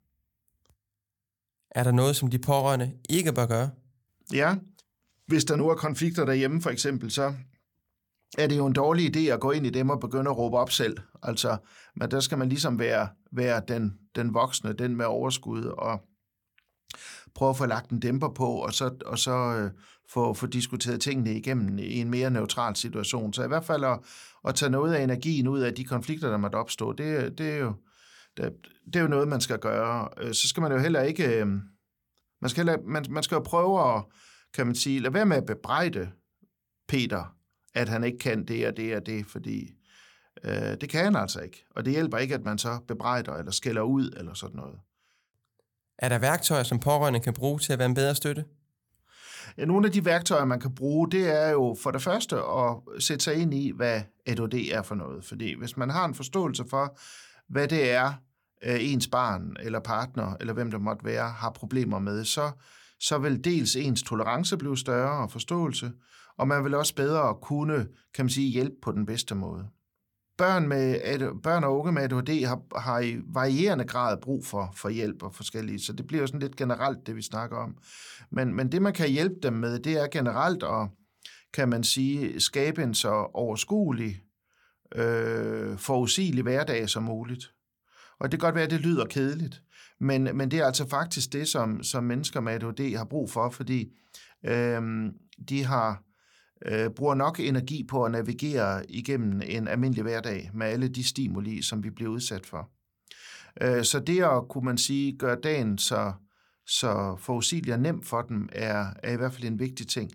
Er der noget, som de pårørende ikke bør gøre? Ja, hvis der nu er konflikter derhjemme for eksempel, så er det jo en dårlig idé at gå ind i dem og begynde at råbe op selv. Altså, men der skal man ligesom være, være den, den voksne, den med overskud, og prøve at få lagt en dæmper på, og så, og så øh, få, få diskuteret tingene igennem i en mere neutral situation. Så i hvert fald at, at tage noget af energien ud af de konflikter, der måtte opstå, det, det er jo... Det er jo noget, man skal gøre. Så skal man jo heller ikke... Man skal, heller, man skal jo prøve at, kan man sige, lade være med at bebrejde Peter, at han ikke kan det og det og det, fordi det kan han altså ikke. Og det hjælper ikke, at man så bebrejder eller skælder ud eller sådan noget. Er der værktøjer, som pårørende kan bruge til at være en bedre støtte? Ja, nogle af de værktøjer, man kan bruge, det er jo for det første at sætte sig ind i, hvad et og det er for noget. Fordi hvis man har en forståelse for hvad det er, ens barn eller partner, eller hvem der måtte være, har problemer med, så, så vil dels ens tolerance blive større og forståelse, og man vil også bedre kunne kan man sige, hjælpe på den bedste måde. Børn, med, ADHD, børn og unge med ADHD har, har, i varierende grad brug for, for hjælp og forskellige, så det bliver jo sådan lidt generelt, det vi snakker om. Men, men, det, man kan hjælpe dem med, det er generelt at kan man sige, skabe en så overskuelig forudsigelig hverdag som muligt. Og det kan godt være, at det lyder kedeligt, men, men det er altså faktisk det, som, som mennesker med ADHD har brug for, fordi øhm, de har øh, bruger nok energi på at navigere igennem en almindelig hverdag med alle de stimuli, som vi bliver udsat for. Øh, så det at, kunne man sige, gøre dagen så så fossilier nemt for dem er, er i hvert fald en vigtig ting.